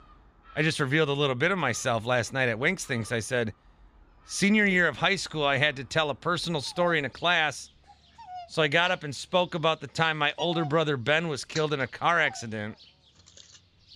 i just revealed a little bit of myself last night at winks things i said senior year of high school i had to tell a personal story in a class so i got up and spoke about the time my older brother ben was killed in a car accident